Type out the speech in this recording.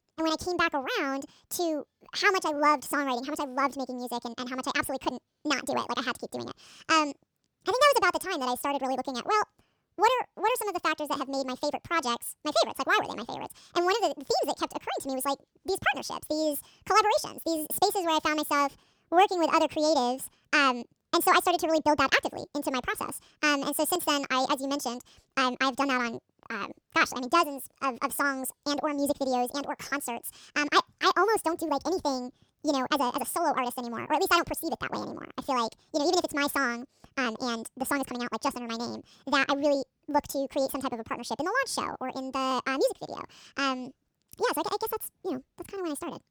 and when I came back around to how much I loved songwriting, how much I loved making music, and and how much I absolutely couldn't not do it, like I had to keep doing it. Um, I think that was about the time that I started really looking at well what are what are some of the factors that have made my favorite projects my favorites like why were they my favorites and one of the themes that kept occurring to me was like these partnerships these collaborations these spaces where i found myself working with other creatives um and so i started to really build that actively into my process um and so since then i as you mentioned um, i've done that on uh, gosh i mean dozens of of songs and or music videos and or concerts. Um, I, I almost don't do like anything, you know, as a, as a solo artist anymore, or at least I don't perceive it that way anymore. I feel like, you know, even if it's my song um, and the song is coming out like just under my name, that I really look to create some type of a partnership in the launch show or in the uh, music video. Um, yeah, so I, I guess that's, you know, that's kind of when I started.